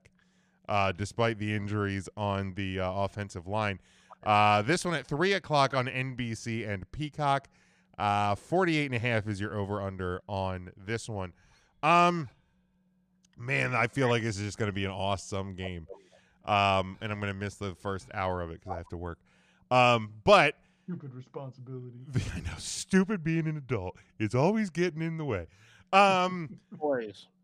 uh, despite the injuries on the uh, offensive line. Uh, this one at three o'clock on nbc and peacock uh 48 is your over under on this one um man i feel like this is just gonna be an awesome game um and i'm gonna miss the first hour of it because i have to work um but stupid responsibility i know stupid being an adult it's always getting in the way um it's the worries.